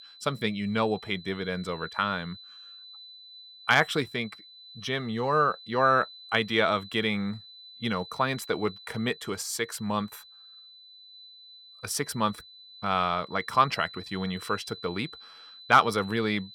something you know will pay dividends over time. I actually think, Jim, your your idea of getting you know clients that would commit to a six month a six month uh like contract with you when you first took the leap that was a really